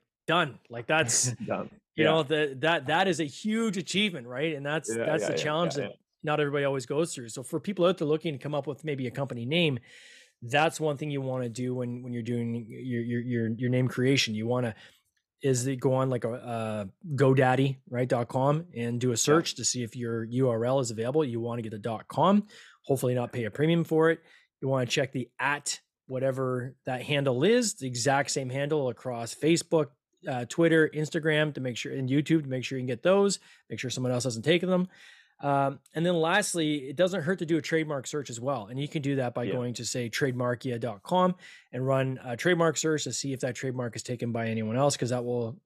done. Like that's done. You yeah. know, the, that that is a huge achievement, right? And that's yeah, that's yeah, the yeah, challenge yeah, not everybody always goes through. So for people out there looking to come up with maybe a company name, that's one thing you want to do when when you're doing your your your, your name creation. You want to is it go on like a, a GoDaddy right .com and do a search yeah. to see if your URL is available. You want to get the dot com, hopefully not pay a premium for it. You want to check the at whatever that handle is, the exact same handle across Facebook, uh, Twitter, Instagram to make sure, in YouTube to make sure you can get those. Make sure someone else hasn't taken them. Um, and then lastly, it doesn't hurt to do a trademark search as well. And you can do that by yeah. going to, say, trademarkia.com and run a trademark search to see if that trademark is taken by anyone else, because that will